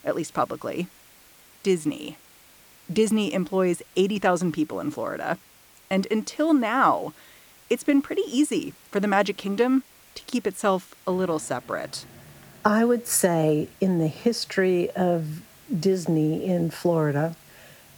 at least publicly Disney. Disney employs 80,000 people in Florida. And until now, it's been pretty easy for the Magic Kingdom to keep itself a little separate. I would say, in the history of Disney in Florida,